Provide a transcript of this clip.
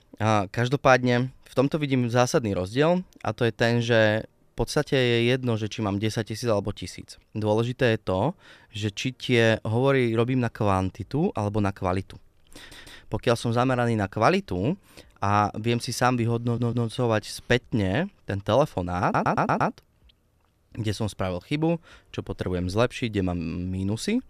A každopádne v tomto vidím zásadný rozdiel a to je ten, že v podstate je jedno, že či mám 10 tisíc alebo tisíc. Dôležité je to, že či tie hovory robím na kvantitu alebo na kvalitu. Pokiaľ som zameraný na kvalitu a viem si sám vyhodnocovať spätne ten telefonát, kde som spravil chybu, čo potrebujem zlepšiť, kde mám mínusy,